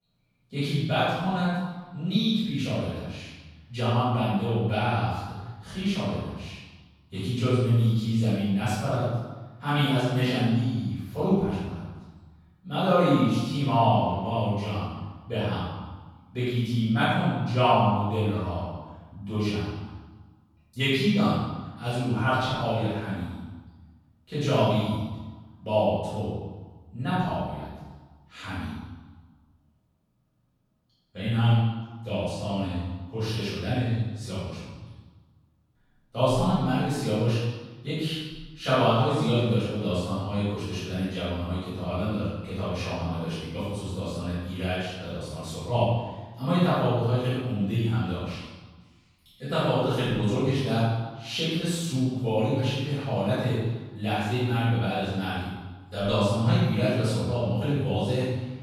یکی بد کند نیک پیش آیدش جهان بنده و بخت خیش آیدش یکی جز به نیکی زمین نسپرد همی از نژندی فرو پژمرد مداریش تیمار با جان به هم بگیتی مکن جان و دل را دو جمع. یکی دان از او هرچه آید همی که جاوید با تو نپاید همی و این هم داستان کشته شدن سیاوش بود داستان مرگ سیاوش یک شباعت های زیادی داشت با داستان های کشته شدن جوان هایی که تا الان در کتاب شاهنامه داشتیم به خصوص داستان ایرج و داستان سخراب اما یه تفاوت های خیلی عمده ای هم داشت یه تفاوت خیلی بزرگش در شکل سوگواری و شکل حالت لحظه مرگ و بعد از مرگ در داستان های ایرج و سخراب ما خیلی واضح